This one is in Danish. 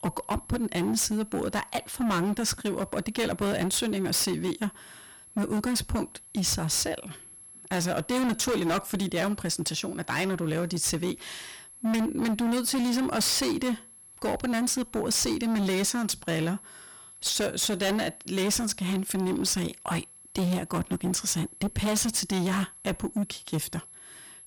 at gå om på den anden side af bordet Der er alt for mange der skriver Og det gælder både ansøgninger og CV'er Med udgangspunkt i sig selv Altså og det er jo naturligt nok Fordi det er jo en præsentation af dig Når du laver dit CV Men, men du er nødt til ligesom at se det Gå på den anden side af og se det med læserens briller, så, sådan at læseren skal have en fornemmelse af, øj, det her er godt nok interessant. Det passer til det, jeg er på udkig efter.